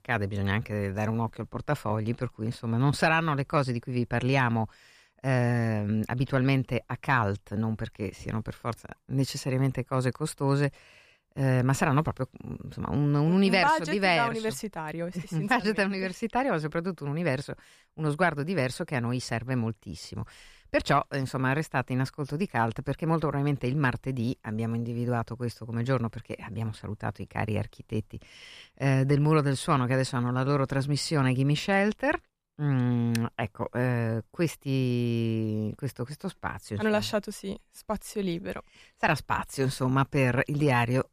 bisogna anche dare un occhio al portafogli, per cui insomma, non saranno le cose di cui vi parliamo. Eh, abitualmente a cult, non perché siano per forza necessariamente cose costose, eh, ma saranno proprio insomma, un, un universo diverso, un budget, diverso. Universitario, essi, un budget universitario, ma soprattutto un universo, uno sguardo diverso che a noi serve moltissimo. Perciò, eh, insomma, restate in ascolto di cult perché molto probabilmente il martedì, abbiamo individuato questo come giorno, perché abbiamo salutato i cari architetti eh, del muro del suono che adesso hanno la loro trasmissione Gimme Shelter. Mm, ecco, eh, questi questo, questo spazio. Hanno insomma, lasciato, sì, spazio libero. Sarà spazio, insomma, per il diario